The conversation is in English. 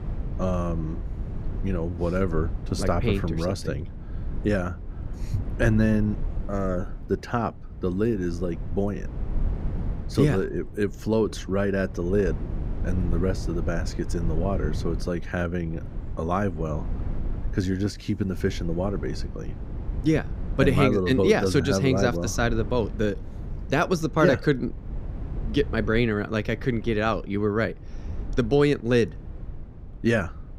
um you know whatever to like stop it from rusting something. yeah and then uh the top the lid is like buoyant so yeah. the, it it floats right at the lid and then the rest of the basket's in the water so it's like having a live well cuz you're just keeping the fish in the water basically yeah but and it hangs, yeah. And and so it just hangs off well. the side of the boat. The, that was the part yeah. I couldn't get my brain around. Like, I couldn't get it out. You were right. The buoyant lid. Yeah.